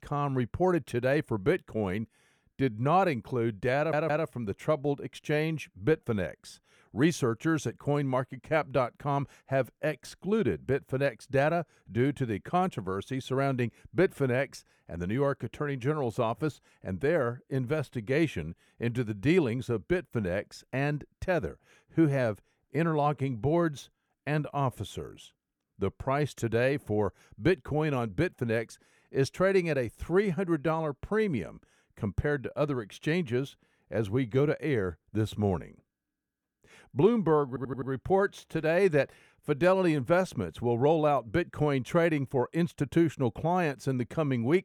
reported today for Bitcoin. Did not include data from the troubled exchange Bitfinex. Researchers at CoinMarketCap.com have excluded Bitfinex data due to the controversy surrounding Bitfinex and the New York Attorney General's Office and their investigation into the dealings of Bitfinex and Tether, who have interlocking boards and officers. The price today for Bitcoin on Bitfinex is trading at a $300 premium compared to other exchanges as we go to air this morning bloomberg reports today that fidelity investments will roll out bitcoin trading for institutional clients in the coming